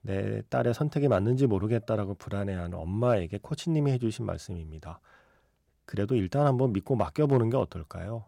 내 딸의 선택이 맞는지 모르겠다라고 불안해하는 엄마에게 코치님이 해주신 말씀입니다. 그래도 일단 한번 믿고 맡겨보는 게 어떨까요?